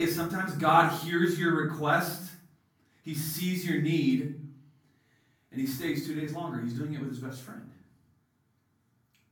is, sometimes God hears your request, he sees your need, and he stays two days longer. He's doing it with his best friend.